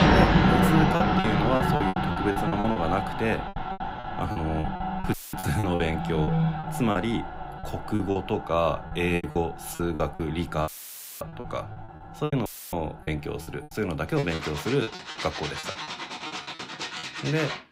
で、普通科っていうのはそういう特別なものがなくて、あの、普通の勉強。つまり、国語とか、英語、数学、理科とか、そういうのを勉強する。そういうのだけを勉強する学校でした。で、